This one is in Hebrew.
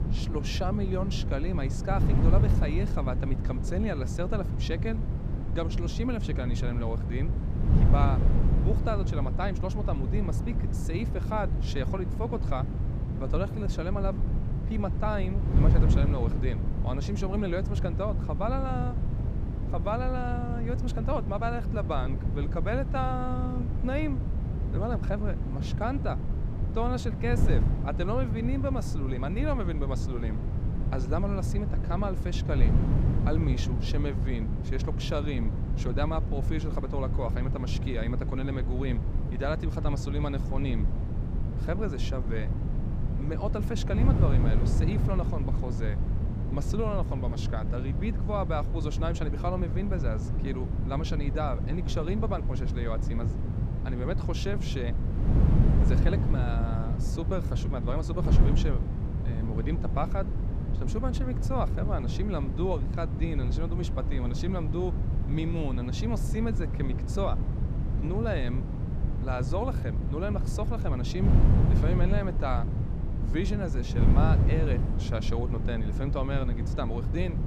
שלושה מיליון שקלים, העסקה הכי גדולה בחייך, ואתה מתקמצן לי על עשרת אלפים שקל? גם שלושים אלף שקל אני אשלם לעורך דין, כי בבוכתה הזאת של המאתיים, שלוש מאות עמודים, מספיק סעיף אחד שיכול לדפוק אותך, ואתה הולך לשלם עליו פי מאתיים ממה שאתה משלם לעורך דין. או אנשים שאומרים לי ליועץ משכנתאות, חבל על היועץ ה- משכנתאות, מה בעיה ללכת לבנק ולקבל את התנאים? אומר להם, חבר'ה, משכנתה. טונה של כסף, אתם לא מבינים במסלולים, אני לא מבין במסלולים. אז למה לא לשים את הכמה אלפי שקלים על מישהו שמבין, שיש לו קשרים, שיודע מה הפרופיל שלך בתור לקוח, האם אתה משקיע, האם אתה קונה למגורים, ידע להתאים לך את המסלולים הנכונים. חבר'ה, זה שווה מאות אלפי שקלים הדברים האלו, סעיף לא נכון בחוזה, מסלול לא נכון במשכנתא, ריבית גבוהה באחוז או שניים שאני בכלל לא מבין בזה, אז כאילו, למה שאני אדע? אין לי קשרים בבנק כמו שיש לי ועצים, אז אני באמת חושב ש... זה חלק חשוב, מהדברים הסופר חשובים שמורידים את הפחד. השתמשו באנשי מקצוע, חבר'ה, אנשים למדו עריכת דין, אנשים למדו משפטים, אנשים למדו מימון, אנשים עושים את זה כמקצוע. תנו להם לעזור לכם, תנו להם לחסוך לכם. אנשים, לפעמים אין להם את הוויז'ן הזה של מה הערך שהשירות נותן. לפעמים אתה אומר, נגיד, סתם, עורך דין,